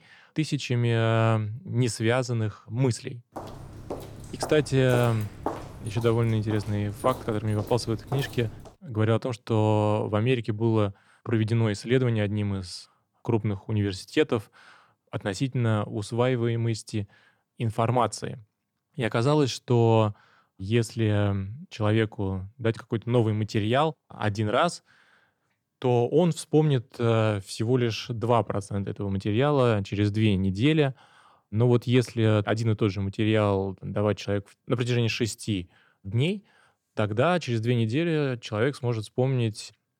тысячами несвязанных мыслей. И, кстати, еще довольно интересный факт, который мне попался в этой книжке, говорил о том, что в Америке было проведено исследование одним из крупных университетов, Относительно усваиваемости информации, и оказалось, что если человеку дать какой-то новый материал один раз, то он вспомнит всего лишь 2% этого материала через две недели. Но вот если один и тот же материал давать человеку на протяжении 6 дней, тогда через две недели человек сможет